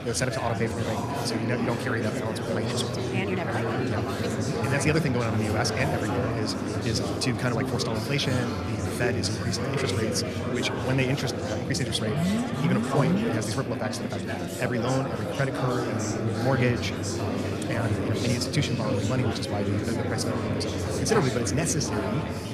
It was set up to auto pay from your bank account, so you know mm-hmm. you don't carry that balance with the high interest mm-hmm. rates, and you're never late. Yeah, yep. And and that's right. the other thing going on in the U.S. and everywhere is is uh, to kind of like forestall inflation. the The Fed is increasing interest rates, which when they interest uh, increase interest rate, even a point, it has these ripple effects that affect every loan, every credit card, every mortgage. Um, and you know any institution borrowing money, which is why the, the, the price of everything goes up considerably, but it's necessary